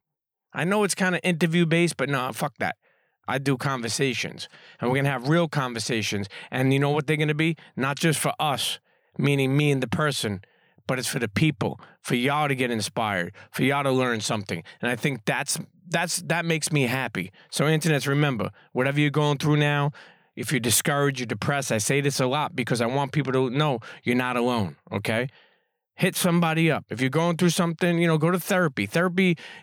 I know it's kind of interview based, but no, nah, fuck that. I do conversations. And we're gonna have real conversations. And you know what they're gonna be? Not just for us, meaning me and the person, but it's for the people, for y'all to get inspired, for y'all to learn something. And I think that's. That's that makes me happy. So, internet, remember whatever you're going through now. If you're discouraged, you're depressed. I say this a lot because I want people to know you're not alone. Okay, hit somebody up if you're going through something. You know, go to therapy. Therapy.